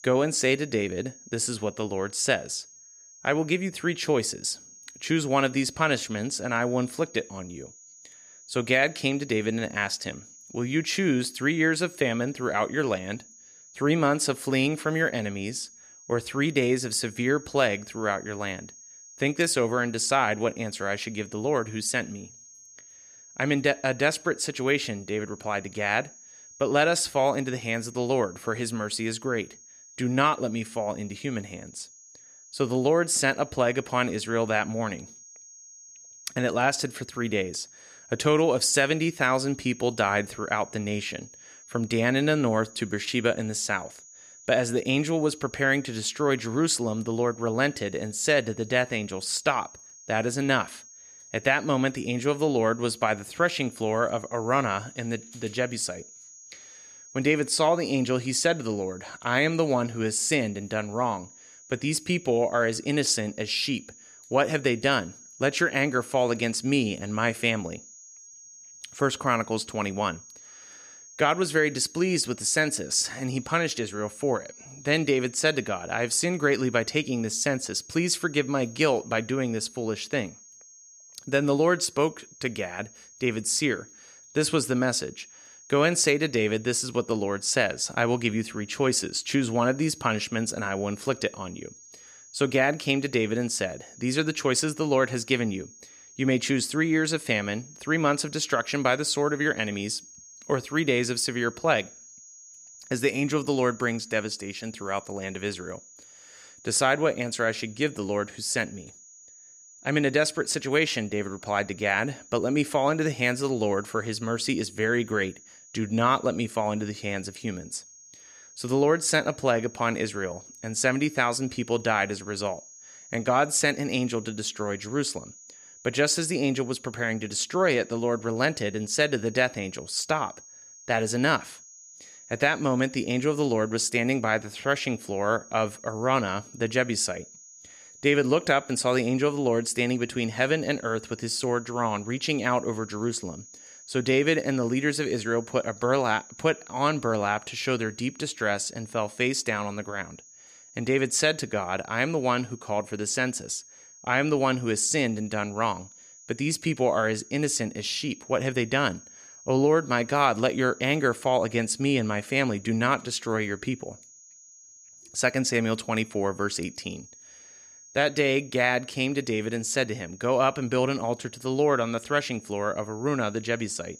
Go and say to David, This is what the Lord says. I will give you three choices. Choose one of these punishments, and I will inflict it on you. So Gad came to David and asked him, Will you choose three years of famine throughout your land, three months of fleeing from your enemies, or three days of severe plague throughout your land? Think this over and decide what answer I should give the Lord who sent me. I'm in de- a desperate situation, David replied to Gad, but let us fall into the hands of the Lord, for his mercy is great do not let me fall into human hands so the lord sent a plague upon israel that morning and it lasted for three days a total of seventy thousand people died throughout the nation from dan in the north to beersheba in the south. but as the angel was preparing to destroy jerusalem the lord relented and said to the death angel stop that is enough at that moment the angel of the lord was by the threshing floor of arunah in the, the jebusite. When David saw the angel, he said to the Lord, "I am the one who has sinned and done wrong, but these people are as innocent as sheep. What have they done? Let your anger fall against me and my family." First Chronicles 21 God was very displeased with the census, and he punished Israel for it. Then David said to God, "I have sinned greatly by taking this census. Please forgive my guilt by doing this foolish thing." Then the Lord spoke to Gad, David's seer. This was the message. Go and say to David, this is what the Lord says. I will give you three choices. Choose one of these punishments and I will inflict it on you. So Gad came to David and said, These are the choices the Lord has given you. You may choose three years of famine, three months of destruction by the sword of your enemies, or three days of severe plague, as the angel of the Lord brings devastation throughout the land of Israel. Decide what answer I should give the Lord who sent me i'm in a desperate situation david replied to gad but let me fall into the hands of the lord for his mercy is very great do not let me fall into the hands of humans. so the lord sent a plague upon israel and seventy thousand people died as a result and god sent an angel to destroy jerusalem but just as the angel was preparing to destroy it the lord relented and said to the death angel stop that is enough at that moment the angel of the lord was standing by the threshing floor of arona the jebusite. David looked up and saw the angel of the Lord standing between heaven and earth with his sword drawn, reaching out over Jerusalem. So David and the leaders of Israel put, a burla- put on burlap to show their deep distress and fell face down on the ground. And David said to God, I am the one who called for the census. I am the one who has sinned and done wrong. But these people are as innocent as sheep. What have they done? O Lord my God, let your anger fall against me and my family. Do not destroy your people. 2 Samuel 24, verse 18. That day Gad came to David and said to him, Go up and build an altar to the Lord on the threshing floor of Aruna the